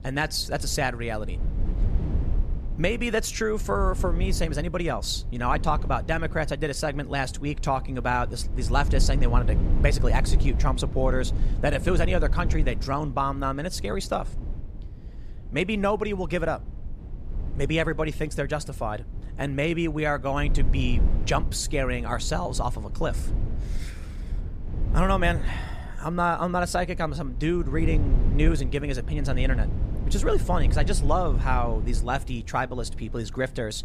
And that's that's a sad reality. Maybe that's true for for me same as anybody else. You know, I talk about Democrats. I did a segment last week talking about this these leftists saying they wanted to basically execute Trump supporters, that if it was any other country they would drone bomb them and it's scary stuff. Maybe nobody will give it up. Maybe everybody thinks they're justified and maybe we are going to be jump-scaring ourselves off of a cliff. I don't know, man. I'm not, I'm not a psychic i'm some dude reading news and giving his opinions on the internet which is really funny because i just love how these lefty tribalist people these grifters